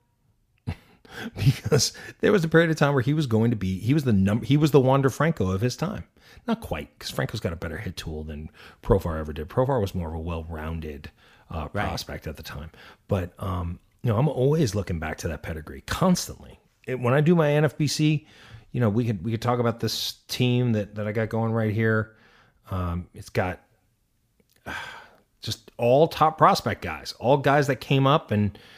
because there was a period of time where he was going to be. He was the number. He was the Wander Franco of his time, not quite, because Franco's got a better hit tool than Profar ever did. Profar was more of a well-rounded uh, right. prospect at the time. But um, you know, I'm always looking back to that pedigree constantly. It, when I do my NFBC, you know, we could we could talk about this team that that I got going right here. Um, it's got uh, just all top prospect guys all guys that came up and